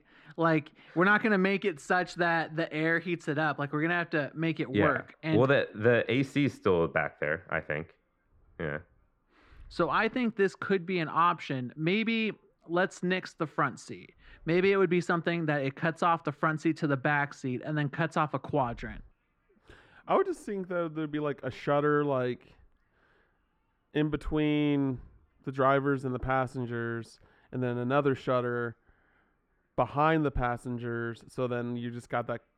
like we're not going to make it such that the air heats it up like we're going to have to make it yeah. work and- well the, the ac is still back there i think yeah so i think this could be an option maybe let's nix the front seat maybe it would be something that it cuts off the front seat to the back seat and then cuts off a quadrant i would just think though there'd be like a shutter like in between the drivers and the passengers and then another shutter behind the passengers. So then you just got that